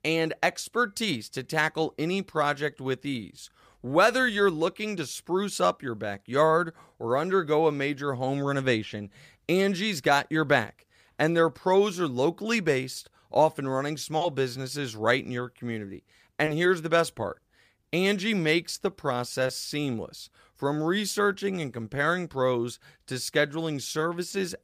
and expertise to tackle any project with ease. Whether you're looking to spruce up your backyard or undergo a major home renovation, Angie's got your back, and their pros are locally based, often running small businesses right in your community. And here's the best part Angie makes the process seamless, from researching and comparing pros to scheduling services